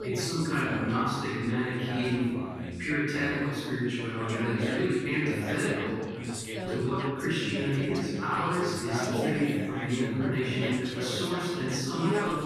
It's some kind of Gnostic, Manichaean, puritanical spirituality that is really antithetical to what Christianity is. Ours is the faith of the Incarnation at the source and summit of